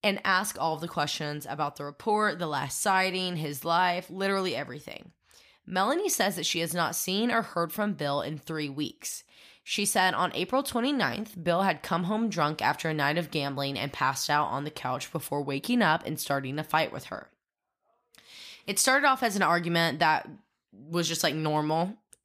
and ask all of the questions about the report, the last sighting, his life, literally everything. Melanie says that she has not seen or heard from Bill in three weeks. She said, "On April 29th, Bill had come home drunk after a night of gambling and passed out on the couch before waking up and starting a fight with her. It started off as an argument that was just like normal,